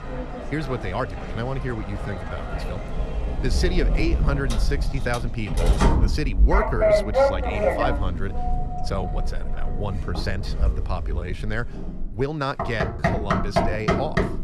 Here's what they are doing, and I want to hear what you think about this, Phil. This city of 860,000 people, the city workers, which is like 8,500, so what's that about 1% of the population there will not get columbus day off?